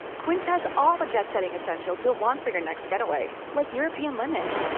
Quince has all the jet setting essentials you'll want for your next getaway, like European linen,